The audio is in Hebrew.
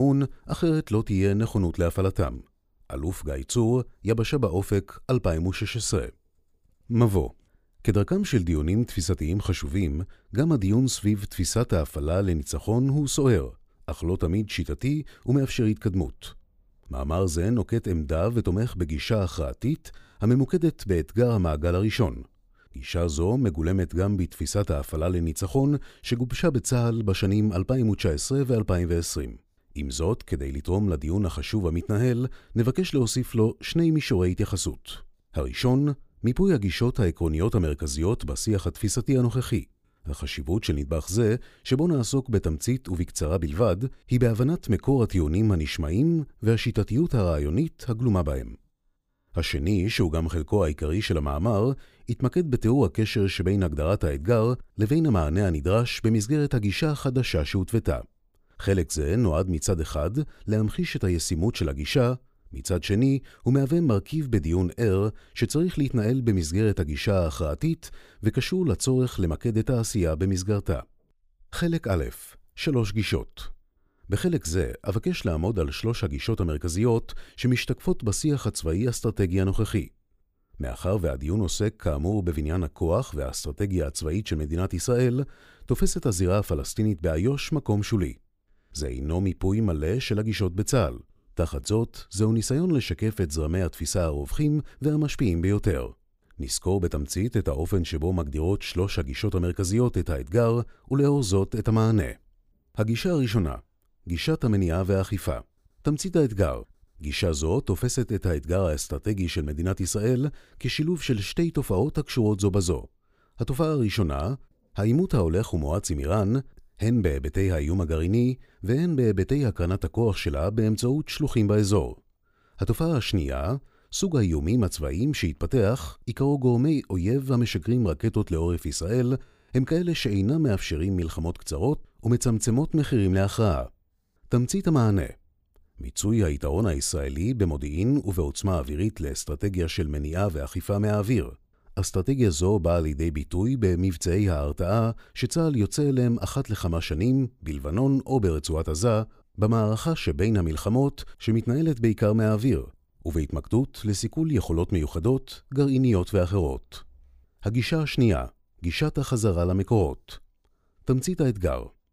אחרת לא תהיה נכונות להפעלתם. אלוף גיא צור, יבשה באופק, 2016. מבוא כדרכם של דיונים תפיסתיים חשובים, גם הדיון סביב תפיסת ההפעלה לניצחון הוא סוער, אך לא תמיד שיטתי ומאפשר התקדמות. מאמר זה נוקט עמדה ותומך בגישה הכרעתית הממוקדת באתגר המעגל הראשון. גישה זו מגולמת גם בתפיסת ההפעלה לניצחון שגובשה בצה"ל בשנים 2019 ו-2020. עם זאת, כדי לתרום לדיון החשוב המתנהל, נבקש להוסיף לו שני מישורי התייחסות. הראשון, מיפוי הגישות העקרוניות המרכזיות בשיח התפיסתי הנוכחי, החשיבות של נדבך זה, שבו נעסוק בתמצית ובקצרה בלבד, היא בהבנת מקור הטיעונים הנשמעים והשיטתיות הרעיונית הגלומה בהם. השני, שהוא גם חלקו העיקרי של המאמר, התמקד בתיאור הקשר שבין הגדרת האתגר לבין המענה הנדרש במסגרת הגישה החדשה שהותוותה. חלק זה נועד מצד אחד להמחיש את הישימות של הגישה, מצד שני, הוא מהווה מרכיב בדיון ער שצריך להתנהל במסגרת הגישה ההכרעתית וקשור לצורך למקד את העשייה במסגרתה. חלק א', שלוש גישות. בחלק זה אבקש לעמוד על שלוש הגישות המרכזיות שמשתקפות בשיח הצבאי-אסטרטגי הנוכחי. מאחר והדיון עוסק כאמור בבניין הכוח והאסטרטגיה הצבאית של מדינת ישראל, תופסת הזירה הפלסטינית באיו"ש מקום שולי. זה אינו מיפוי מלא של הגישות בצה"ל. תחת זאת, זהו ניסיון לשקף את זרמי התפיסה הרווחים והמשפיעים ביותר. נסקור בתמצית את האופן שבו מגדירות שלוש הגישות המרכזיות את האתגר, ולאור זאת את המענה. הגישה הראשונה, גישת המניעה והאכיפה. תמצית האתגר, גישה זו תופסת את האתגר האסטרטגי של מדינת ישראל כשילוב של שתי תופעות הקשורות זו בזו. התופעה הראשונה, העימות ההולך ומואץ עם איראן, הן בהיבטי האיום הגרעיני והן בהיבטי הקרנת הכוח שלה באמצעות שלוחים באזור. התופעה השנייה, סוג האיומים הצבאיים שהתפתח, עיקרו גורמי אויב המשכרים רקטות לעורף ישראל, הם כאלה שאינם מאפשרים מלחמות קצרות ומצמצמות מחירים להכרעה. תמצית המענה מיצוי היתרון הישראלי במודיעין ובעוצמה אווירית לאסטרטגיה של מניעה ואכיפה מהאוויר אסטרטגיה זו באה לידי ביטוי במבצעי ההרתעה שצה"ל יוצא אליהם אחת לכמה שנים, בלבנון או ברצועת עזה, במערכה שבין המלחמות שמתנהלת בעיקר מהאוויר, ובהתמקדות לסיכול יכולות מיוחדות, גרעיניות ואחרות. הגישה השנייה, גישת החזרה למקורות. תמצית האתגר,